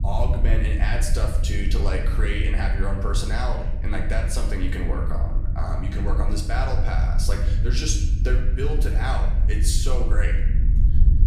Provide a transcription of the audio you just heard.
augment and add stuff to to like create and have your own personality and like that's something you can work on um, you can work on this battle pass like there's just they're built it out it's so great